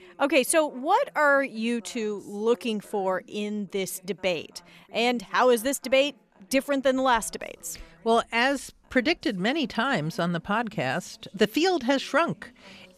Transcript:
Okay, so what are you two looking for in this debate? And how is this debate different than the last debates? Well, as predicted many times on the podcast, the field has shrunk